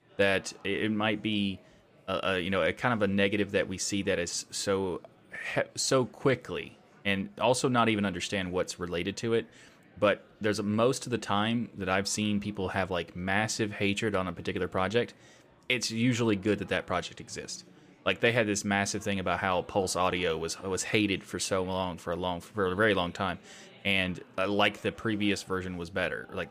that it might be a, a you know a kind of a negative that we see that is so so quickly and also not even understand what's related to it but there's a, most of the time that I've seen people have like massive hatred on a particular project it's usually good that that project exists like they had this massive thing about how pulse audio was was hated for so long for a long for a very long time and uh, like the previous version was better